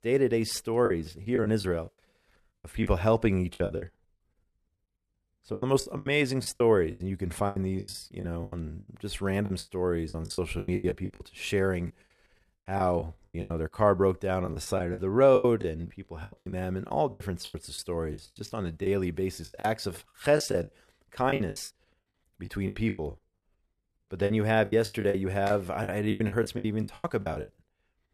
day-to-day stories here in israel of people helping each other some of the most amazing stories, and you can find these, you know, on just random stories on social media, people sharing how, you know, their car broke down on the side of the road and people helping them and all different sorts of stories just on a daily basis acts of chesed, kindness between people. But then you have yesterday, you have, it even hurts me to even talk about it,